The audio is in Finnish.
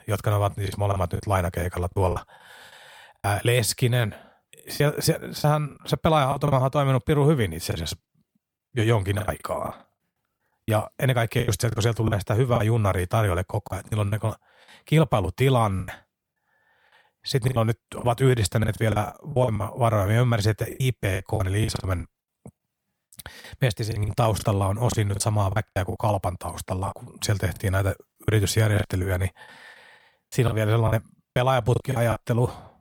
jotka ne ovat siis molemmat nyt lainakeikalla tuolla. Ää, leskinen. Siellä, se, se, sehän, se pelaaja-automaahan on toiminut pirun hyvin itse asiassa jo jonkin aikaa. Ja ennen kaikkea just se, kun siellä tulee sitä hyvää junnaria tarjolle koko ajan, että niillä on niin kilpailutilanne. Sitten niillä on nyt, ovat yhdistäneet vielä voimavaroja. Me ymmärsin, että IPK, eli Iisalmen Mestisjengin taustalla on osin nyt samaa väkeä kuin Kalpan taustalla, kun siellä tehtiin näitä yritysjärjestelyjä, niin siinä on vielä sellainen pelaajaputkiajattelu,